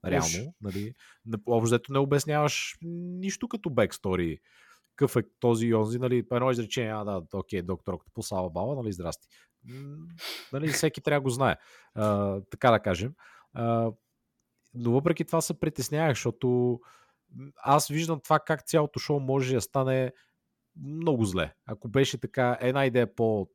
реално. Леш. Нали? Обълзето не обясняваш нищо като бекстори. Какъв е този Йонзи, нали? По едно да изречение, а да, окей, доктор, като посава баба, нали? Здрасти. Нали? За всеки трябва да го знае. А, така да кажем. А, но въпреки това се притеснявах, защото аз виждам това как цялото шоу може да стане много зле. Ако беше така една идея